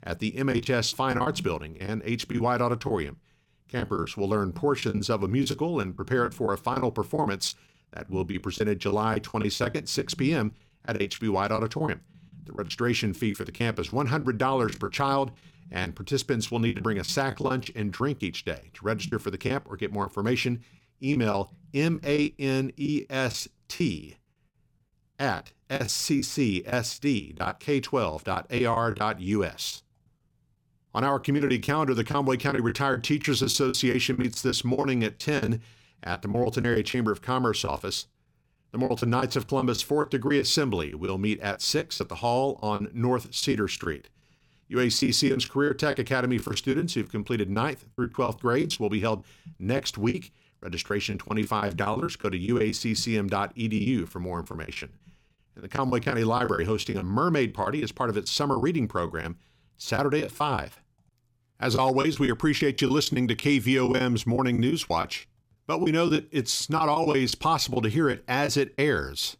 at the MHS Fine Arts Building and HB White Auditorium. Campers will learn portions of a musical and prepare it for a final performance that will be presented July 22nd, 6 p.m. at HB Wide Auditorium. The registration fee for the camp is $100 per child, and participants will need to bring a sack lunch and drink each day. To register for the camp or get more information, email M-A-N-E-S-T at sccsd.k12.ar.us. On our community calendar, the Conway County Retired Teachers Association meets this morning at 10 at the Moralton Area Chamber of Commerce office. Memorial to Knights of Columbus 4th Degree Assembly will meet at 6 at the Hall on North Cedar Street. UACCM's Career Tech Academy for Students who've completed 9th through 12th grades will be held next week. Registration $25. Go to uaccm.edu for more information. And the Conway County Library hosting a mermaid party as part of its summer reading program Saturday at 5. As always, we appreciate you listening to KVOM's Morning News Watch. But we know that it's not always possible to hear it as it airs.